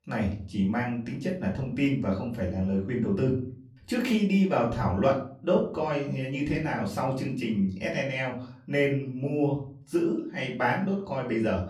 này chỉ mang tính chất là thông tin và không phải là lời khuyên đầu tư. Trước khi đi vào thảo luận, đốt coi như thế nào sau chương trình SNL nên mua giữ hay bán đốt coi bây giờ